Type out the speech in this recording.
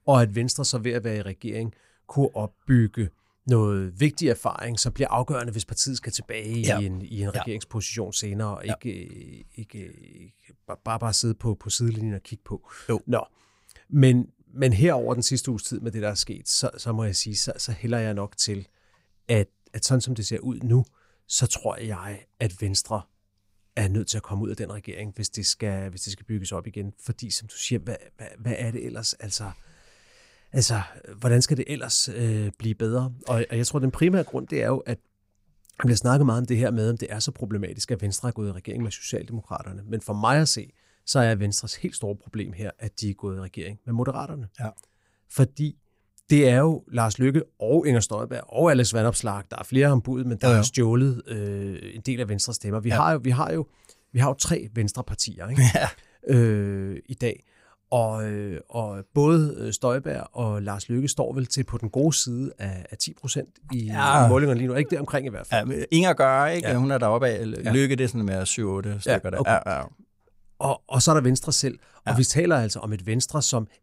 og at Venstre så ved at være i regering kunne opbygge noget vigtig erfaring, som bliver afgørende, hvis partiet skal tilbage ja. i, en, i en regeringsposition ja. senere, og ikke, ja. ikke, ikke bare bare sidde på, på sidelinjen og kigge på. Jo. Nå. Men, men her over den sidste uges tid, med det, der er sket, så, så må jeg sige, så, så hælder jeg nok til, at, at sådan som det ser ud nu, så tror jeg, at Venstre er nødt til at komme ud af den regering, hvis det skal, hvis det skal bygges op igen. Fordi, som du siger, hvad, hvad, hvad er det ellers? Altså, Altså, hvordan skal det ellers øh, blive bedre? Og, og jeg tror, at den primære grund, det er jo, at vi bliver snakket meget om det her med, om det er så problematisk, at Venstre er gået i regering med Socialdemokraterne. Men for mig at se, så er Venstres helt store problem her, at de er gået i regering med Moderaterne. Ja. Fordi det er jo Lars Lykke og Inger Støjberg og Alex Van Upslark. der er flere ombud, men der ja, ja. er stjålet øh, en del af Venstres stemmer. Vi, ja. har, jo, vi, har, jo, vi har jo tre Venstre-partier ikke? Ja. Øh, i dag. Og, og både Støjberg og Lars Løkke står vel til på den gode side af 10% i ja. målingerne lige nu. Ikke omkring i hvert fald. Ja, men Inger gør, ikke? Ja. Hun er deroppe af. Løkke det er sådan med 7-8 stykker ja, okay. der. Ja, ja. Og, og så er der Venstre selv. Ja. Og vi taler altså om et Venstre, som